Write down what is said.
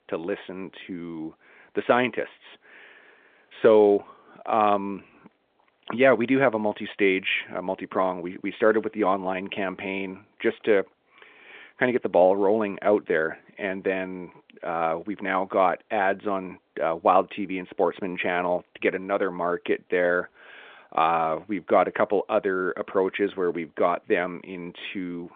to listen to the scientists so um, yeah we do have a multi-stage a multi-prong we, we started with the online campaign just to kind of get the ball rolling out there and then uh, we've now got ads on uh, Wild TV and Sportsman Channel to get another market there. Uh, we've got a couple other approaches where we've got them into